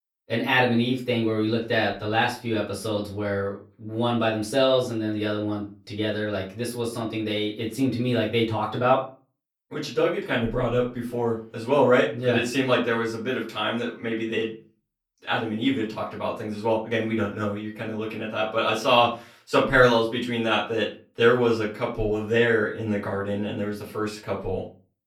an Adam and Eve thing where we looked at the last few episodes where one by themselves and then the other one together. Like this was something they, it seemed to me like they talked about. Which Doug had kind of brought up before as well, right? Yeah. That it seemed like there was a bit of time that maybe they, Adam and Eve had talked about things as well. Again, we don't know. You're kind of looking at that, but I saw some parallels between that. That there was a couple there in the garden, and there was the first couple,